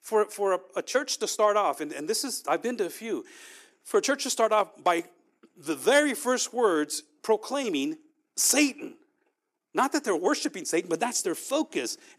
For, for a, a church to start off, and, and this is, I've been to a few, for a church to start off by the very first words, Proclaiming Satan. Not that they're worshiping Satan, but that's their focus.